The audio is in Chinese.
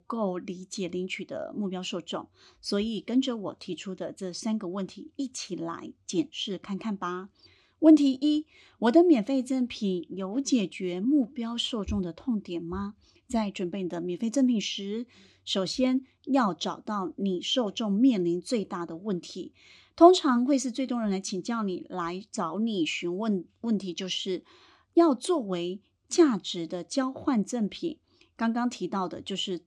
够理解领取的目标受众。所以，跟着我提出的这三个问题一起来检视看看吧。问题一：我的免费赠品有解决目标受众的痛点吗？在准备你的免费赠品时，首先要找到你受众面临最大的问题，通常会是最多人来请教你、来找你询问问题，就是要作为价值的交换赠品。刚刚提到的就是